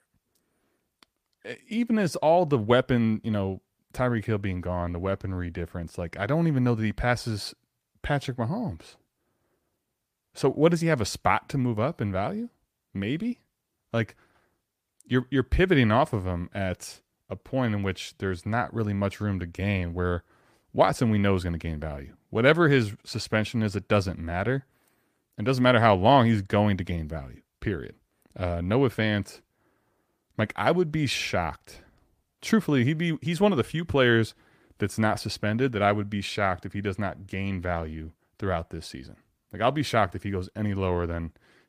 Even as all the weapon, you know, Tyreek Hill being gone, the weaponry difference. Like, I don't even know that he passes Patrick Mahomes. So, what does he have? A spot to move up in value? Maybe? Like... You're, you're pivoting off of him at a point in which there's not really much room to gain where Watson we know is gonna gain value. Whatever his suspension is, it doesn't matter. And it doesn't matter how long, he's going to gain value. Period. Uh Noah Fant. Like I would be shocked. Truthfully, he'd be he's one of the few players that's not suspended that I would be shocked if he does not gain value throughout this season. Like I'll be shocked if he goes any lower than